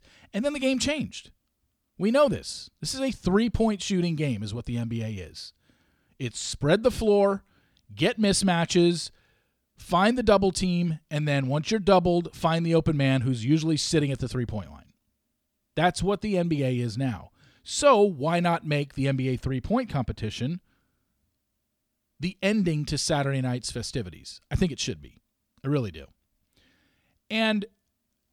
And then the game changed. We know this. This is a three point shooting game, is what the NBA is. It's spread the floor, get mismatches, find the double team, and then once you're doubled, find the open man who's usually sitting at the three point line. That's what the NBA is now. So why not make the NBA three point competition the ending to Saturday night's festivities? I think it should be. I really do. And.